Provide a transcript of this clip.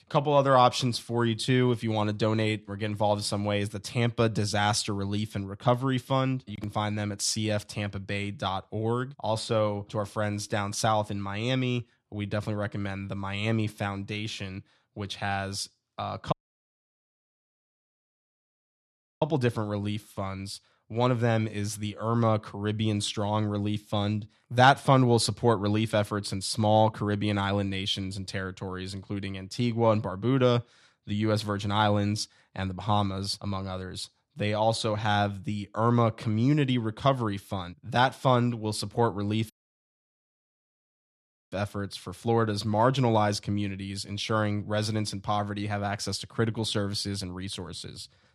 A couple other options for you too, if you want to donate or get involved in some way, is the Tampa Disaster Relief and Recovery Fund. You can find them at C F cftampabay.org. Also, to our friends down south in Miami, we definitely recommend the Miami Foundation, which has a couple different relief funds. One of them is the Irma Caribbean Strong Relief Fund. That fund will support relief efforts in small Caribbean island nations and territories, including Antigua and Barbuda the US Virgin Islands and the Bahamas among others they also have the Irma Community Recovery Fund that fund will support relief efforts for Florida's marginalized communities ensuring residents in poverty have access to critical services and resources